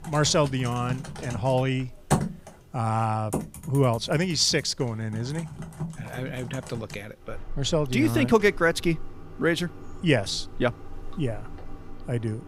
Marcel Dion and Holly. Uh, who else? I think he's sixth going in, isn't he? I would have to look at it. But Marcel, Dion. do you think he'll get Gretzky? Razor? Yes. Yep. Yeah. yeah, I do.